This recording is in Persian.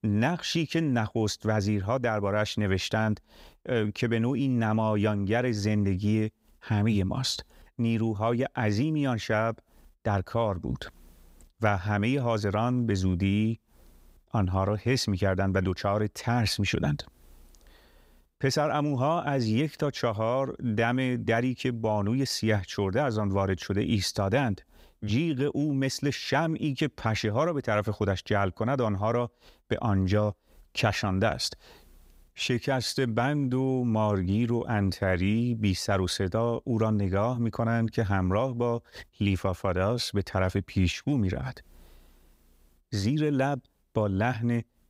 نقشی که نخست وزیرها دربارش نوشتند که به نوعی نمایانگر زندگی همه ماست نیروهای عظیمی آن شب در کار بود و همه حاضران به زودی آنها را حس می و دچار ترس می شدند. پسر از یک تا چهار دم دری که بانوی سیه چرده از آن وارد شده ایستادند. جیغ او مثل شمعی که پشه ها را به طرف خودش جلب کند آنها را به آنجا کشانده است. شکست بند و مارگیر و انتری بی سر و صدا او را نگاه می کنند که همراه با لیفافاداس به طرف پیشگو می رهد. زیر لب با لحن